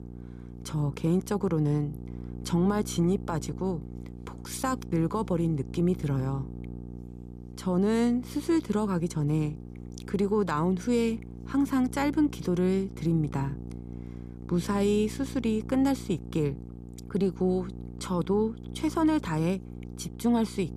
저 개인적으로는 정말 진이 빠지고 폭삭 늙어버린 느낌이 들어요. 저는 수술 들어가기 전에 그리고 나온 후에 항상 짧은 기도를 드립니다. 무사히 수술이 끝날 수 있길. 그리고 저도 최선을 다해 집중할 수